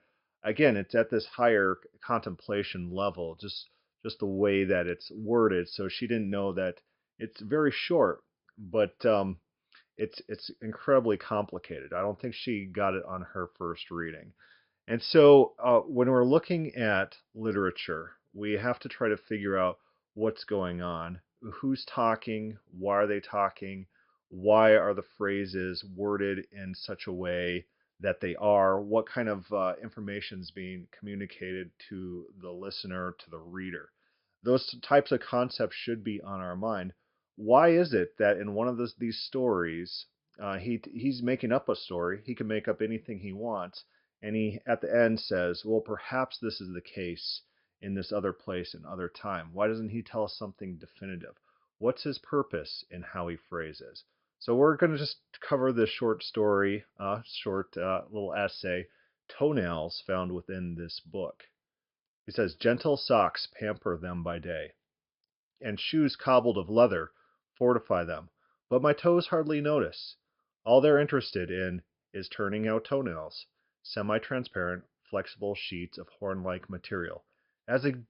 again it's at this higher contemplation level just just the way that it's worded so she didn't know that it's very short but um it's it's incredibly complicated i don't think she got it on her first reading and so uh when we're looking at literature we have to try to figure out what's going on. Who's talking? Why are they talking? Why are the phrases worded in such a way that they are? What kind of uh, information is being communicated to the listener, to the reader? Those types of concepts should be on our mind. Why is it that in one of those, these stories, uh, he, he's making up a story? He can make up anything he wants. And he at the end says, well, perhaps this is the case. In this other place and other time? Why doesn't he tell us something definitive? What's his purpose in how he phrases? So, we're going to just cover this short story, uh, short uh, little essay, Toenails Found Within This Book. He says, Gentle socks pamper them by day, and shoes cobbled of leather fortify them. But my toes hardly notice. All they're interested in is turning out toenails, semi transparent, flexible sheets of horn like material. As a